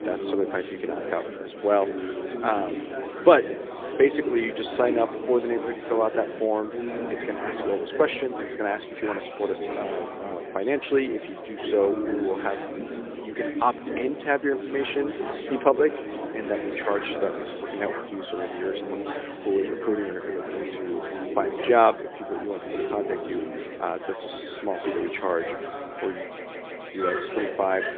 That's sort of fine. So you can opt out as well. Um, but basically, you just sign up for the neighborhood. You fill out that form. It's going to ask you all those questions. It's going to ask you if you want to support us uh, uh, financially. If you do so, we will have. The, you can opt in to have your information be public, and that we charge so that way people can network you. So maybe you're someone who is recruiting or you're looking to find a job. If people you want people to contact you, uh, that's a small fee that we charge. For you to do that, it's